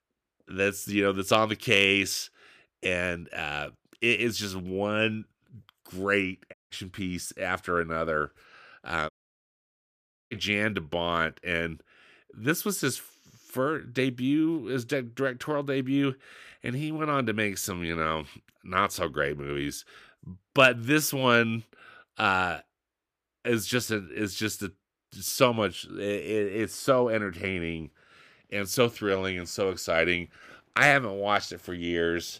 that's, you know that's on the case and uh, it is just one great action piece after another. Um, by Jan de Bont, and this was his first debut, his de- directorial debut. And he went on to make some, you know, not so great movies. But this one uh, is just a, is just a, so much. It, it's so entertaining and so thrilling and so exciting. I haven't watched it for years.